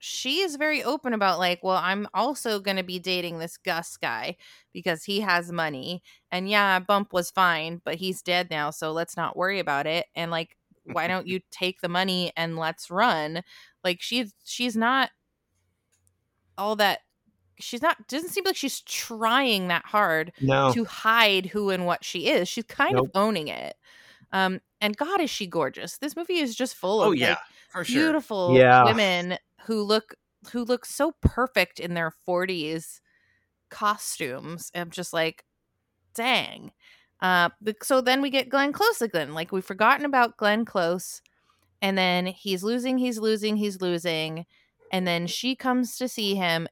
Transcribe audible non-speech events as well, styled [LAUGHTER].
she is very open about like well i'm also going to be dating this gus guy because he has money and yeah bump was fine but he's dead now so let's not worry about it and like [LAUGHS] why don't you take the money and let's run like she's she's not all that she's not doesn't seem like she's trying that hard no. to hide who and what she is she's kind nope. of owning it um and god is she gorgeous this movie is just full of oh, like yeah, beautiful sure. yeah women who look who look so perfect in their 40s costumes and i'm just like dang uh so then we get glenn close again like we've forgotten about glenn close and then he's losing he's losing he's losing and then she comes to see him